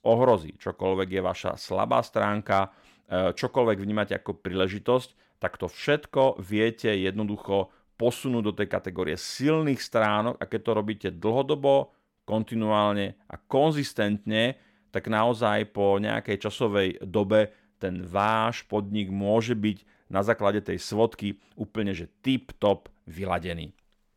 ohrozí, čokoľvek je vaša slabá stránka, čokoľvek vnímať ako príležitosť, tak to všetko viete jednoducho posunúť do tej kategórie silných stránok a keď to robíte dlhodobo, kontinuálne a konzistentne, tak naozaj po nejakej časovej dobe ten váš podnik môže byť na základe tej svodky úplne že tip-top vyladený.